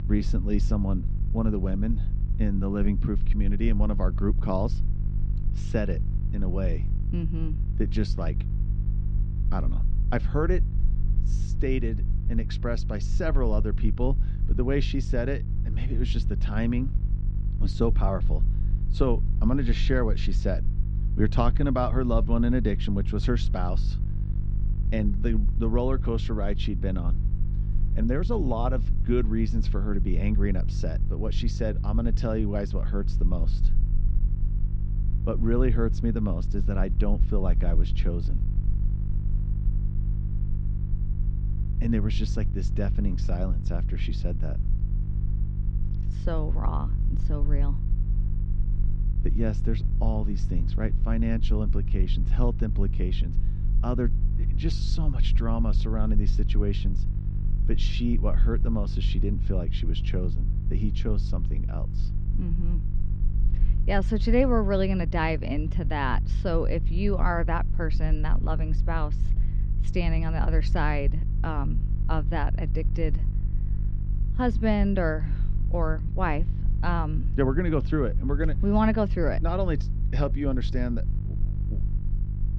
recently someone one of the women in the Living Proof community in one of our group calls said it in a way mm-hmm. that just like, I don't know. I've heard it stated and expressed by several other people, but the way she said it, and maybe it was just the timing, was so powerful. So I'm going to just share what she said. We were talking about her loved one in addiction, which was her spouse, and the, the roller coaster ride she'd been on. And there's a lot of good reasons for her to be angry and upset. But what she said, I'm going to tell you guys what hurts the most. What really hurts me the most is that I don't feel like I was chosen. And there was just like this deafening silence after she said that. So raw and so real. That, yes, there's all these things, right? Financial implications, health implications, other just so much drama surrounding these situations. But she, what hurt the most is she didn't feel like she was chosen. That he chose something else. Mm-hmm. Yeah. So today we're really going to dive into that. So if you are that person, that loving spouse, standing on the other side um, of that addicted husband or or wife. Um, yeah, we're going to go through it, and we're going to. We want to go through it. Not only to help you understand that.